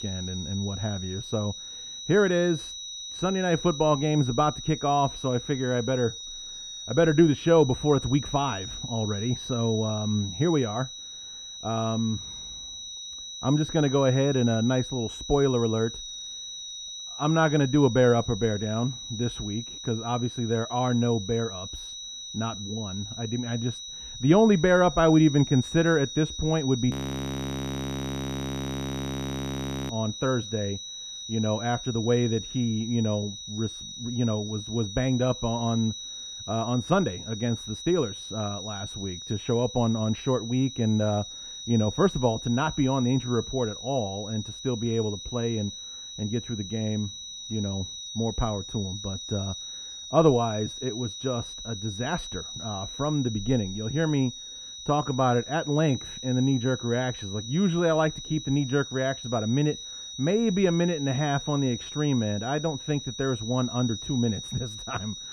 and, and what have you so here it is sunday night football game is about to kick off so i figure i better i better do the show before it's week five already so um, here we are um, i'm just gonna go ahead and a nice little spoiler alert i'm not gonna do a bear up or bear down this week because obviously there are no bear ups not one i didn't, i just the only bear up i would even consider at this point would be on thursday you know after the way that he you know res, you know was was banged up on uh, on sunday against the steelers uh, last week to show up on on short week and uh, you know first of all to not be on the injury report at all and to still be able to play and and get through the game you know more power to him but uh Otherwise, it was just a disaster uh, from the beginning. You'll hear me talk about it at length in the knee jerk reactions. Like, usually I like to keep the knee jerk reactions about a minute, maybe a minute and a half on the extreme end. I don't think that there's one under two minutes this time